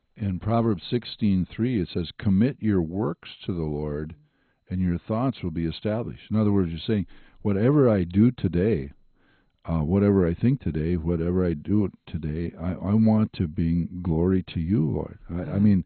In Proverbs 16, 3, it says, Commit your works to the Lord and your thoughts will be established. In other words, you're saying, Whatever I do today, uh, whatever I think today, whatever I do today, I, I want to bring glory to you, Lord. I, I mean,